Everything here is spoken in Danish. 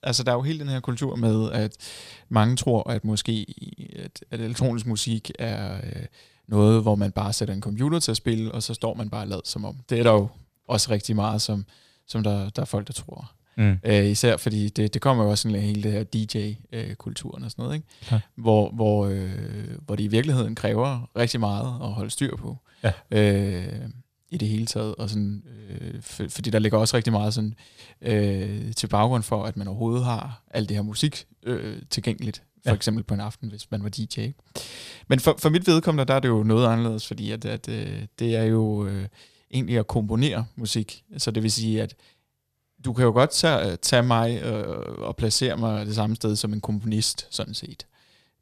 altså der er jo hele den her kultur med, at mange tror, at måske at, at elektronisk musik er øh, noget, hvor man bare sætter en computer til at spille og så står man bare lad som om. Det er der jo også rigtig meget, som som der der er folk der tror mm. Æ, især, fordi det det kommer jo også sådan hele den her DJ kulturen og sådan noget, ikke? Okay. hvor hvor øh, hvor det i virkeligheden kræver rigtig meget at holde styr på. Ja. Æ, i det hele taget, og sådan, øh, for, fordi der ligger også rigtig meget sådan, øh, til baggrund for, at man overhovedet har alt det her musik øh, tilgængeligt, for ja. eksempel på en aften, hvis man var DJ. Men for, for mit vedkommende, der er det jo noget anderledes, fordi at, at, øh, det er jo øh, egentlig at komponere musik. Så det vil sige, at du kan jo godt tage, tage mig øh, og placere mig det samme sted som en komponist, sådan set.